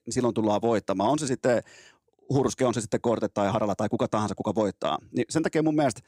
niin silloin tullaan voittamaan. On se sitten Huruske on se sitten korte tai harala tai kuka tahansa, kuka voittaa. Ni sen takia mun mielestä